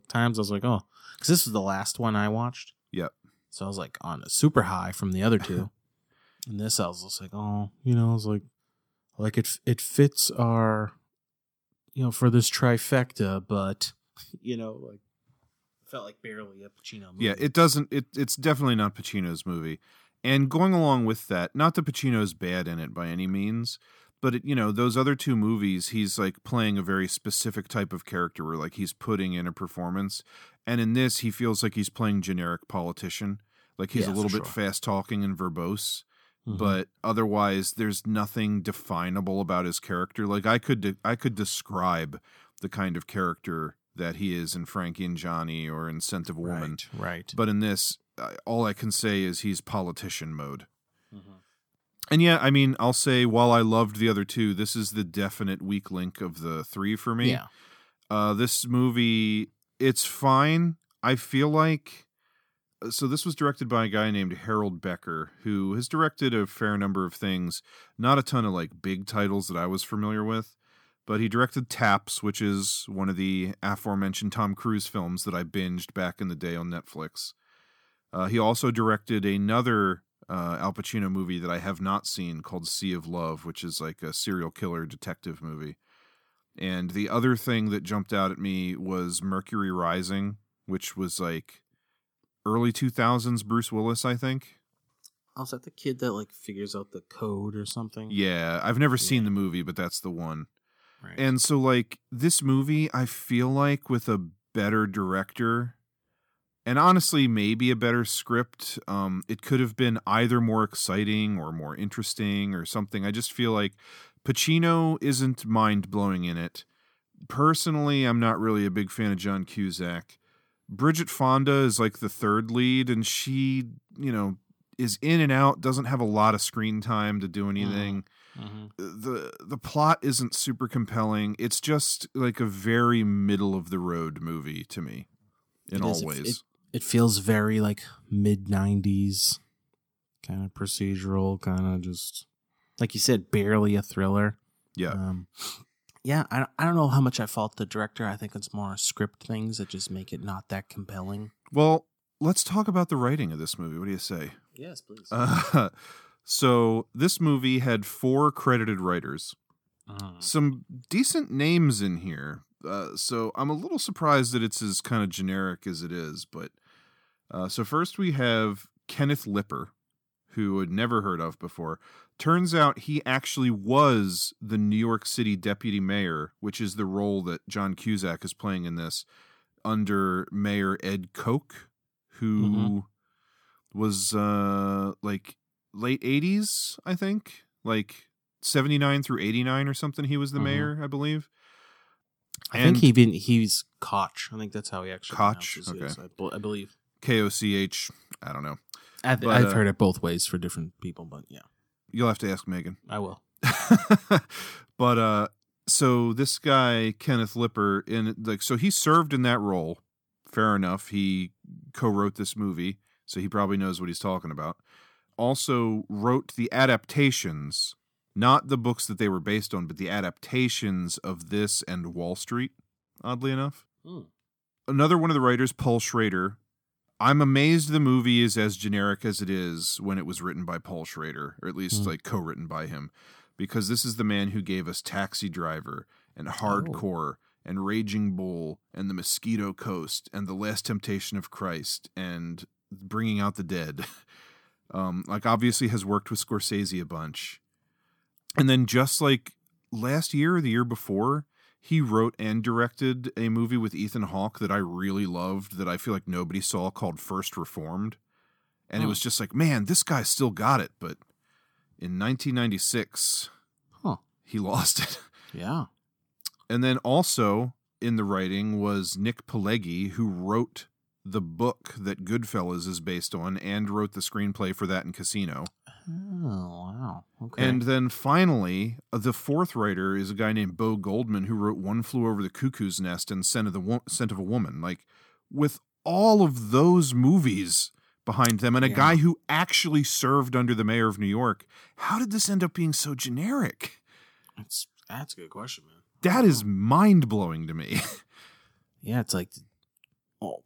times. I was like, "Oh, because this is the last one I watched." Yep. so I was like on a super high from the other two. And this, I was just like, oh, you know, it's like, like it, it fits our, you know, for this trifecta, but, you know, like, felt like barely a Pacino movie. Yeah, it doesn't, it, it's definitely not Pacino's movie. And going along with that, not that Pacino's bad in it by any means, but, it, you know, those other two movies, he's like playing a very specific type of character where, like, he's putting in a performance. And in this, he feels like he's playing generic politician, like, he's yeah, a little bit sure. fast talking and verbose. Mm-hmm. But otherwise, there's nothing definable about his character. Like I could, de- I could describe the kind of character that he is in Frankie and Johnny or in Woman. Right, right. But in this, all I can say is he's politician mode. Mm-hmm. And yeah, I mean, I'll say while I loved the other two, this is the definite weak link of the three for me. Yeah. Uh, this movie, it's fine. I feel like so this was directed by a guy named harold becker who has directed a fair number of things not a ton of like big titles that i was familiar with but he directed taps which is one of the aforementioned tom cruise films that i binged back in the day on netflix uh, he also directed another uh, al pacino movie that i have not seen called sea of love which is like a serial killer detective movie and the other thing that jumped out at me was mercury rising which was like Early two thousands, Bruce Willis, I think. Also that the kid that like figures out the code or something? Yeah, I've never right. seen the movie, but that's the one. Right. And so, like this movie, I feel like with a better director, and honestly, maybe a better script, um, it could have been either more exciting or more interesting or something. I just feel like Pacino isn't mind blowing in it. Personally, I'm not really a big fan of John Cusack bridget fonda is like the third lead and she you know is in and out doesn't have a lot of screen time to do anything mm-hmm. the the plot isn't super compelling it's just like a very middle of the road movie to me in all ways it, it, it feels very like mid-90s kind of procedural kind of just like you said barely a thriller yeah um, yeah i don't know how much i fault the director i think it's more script things that just make it not that compelling well let's talk about the writing of this movie what do you say yes please uh, so this movie had four credited writers uh-huh. some decent names in here uh, so i'm a little surprised that it's as kind of generic as it is but uh, so first we have kenneth lipper who i'd never heard of before Turns out he actually was the New York City deputy mayor, which is the role that John Cusack is playing in this, under Mayor Ed Koch, who mm-hmm. was uh, like late 80s, I think, like 79 through 89 or something. He was the mm-hmm. mayor, I believe. And I think he been, he's Koch. I think that's how he actually Koch, okay. is. Koch, I believe. K-O-C-H. I don't know. I've, but, I've heard it both ways for different people, but yeah. You'll have to ask Megan. I will. but uh, so this guy Kenneth Lipper, in like so he served in that role. Fair enough. He co-wrote this movie, so he probably knows what he's talking about. Also wrote the adaptations, not the books that they were based on, but the adaptations of this and Wall Street. Oddly enough, Ooh. another one of the writers, Paul Schrader i'm amazed the movie is as generic as it is when it was written by paul schrader or at least mm. like co-written by him because this is the man who gave us taxi driver and hardcore oh. and raging bull and the mosquito coast and the last temptation of christ and bringing out the dead Um, like obviously has worked with scorsese a bunch and then just like last year or the year before he wrote and directed a movie with Ethan Hawke that I really loved, that I feel like nobody saw, called First Reformed. And oh. it was just like, man, this guy still got it. But in 1996, huh. he lost it. Yeah. And then also in the writing was Nick Pelegi, who wrote the book that Goodfellas is based on and wrote the screenplay for that in Casino. Oh wow! Okay. And then finally, uh, the fourth writer is a guy named Bo Goldman who wrote "One Flew Over the Cuckoo's Nest" and "Scent of the Wo- Scent of a Woman." Like, with all of those movies behind them, and yeah. a guy who actually served under the mayor of New York, how did this end up being so generic? That's, that's a good question, man. That oh. is mind blowing to me. yeah, it's like oh,